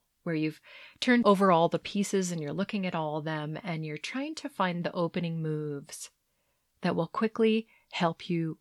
where you've turned over all the pieces and you're looking at all of them and you're trying to find the opening moves that will quickly help you